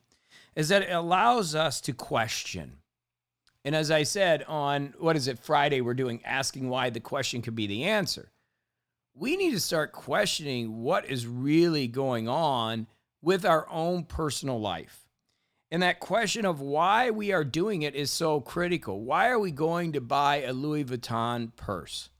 is that it allows us to question. And as I said on what is it Friday we're doing asking why the question could be the answer. We need to start questioning what is really going on with our own personal life. And that question of why we are doing it is so critical. Why are we going to buy a Louis Vuitton purse?